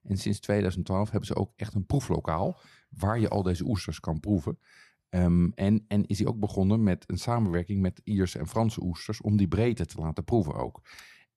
En sinds 2012 hebben ze ook echt een proeflokaal waar je al deze oesters kan proeven. Um, en, en is hij ook begonnen met een samenwerking met Ierse en Franse oesters om die breedte te laten proeven ook.